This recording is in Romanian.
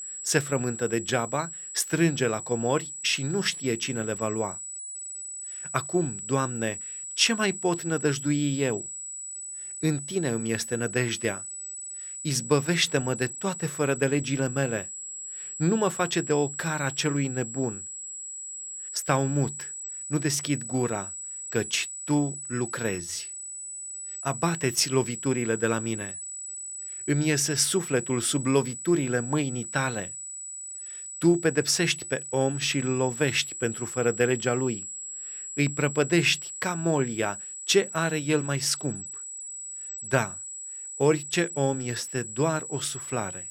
se frământă de strânge la comori și nu știe cine le va lua. Acum, Doamne, ce mai pot nădăjdui eu? În tine îmi este nădejdea. Izbăvește-mă de toate fără de legile mele. Nu mă face de o cara celui nebun. Stau mut, nu deschid gura, căci tu lucrezi abateți loviturile de la mine. Îmi iese sufletul sub loviturile mâinii tale. Tu pedepsești pe om și îl lovești pentru fără de legea lui. Îi prăpădești ca molia ce are el mai scump. Da, orice om este doar o suflare.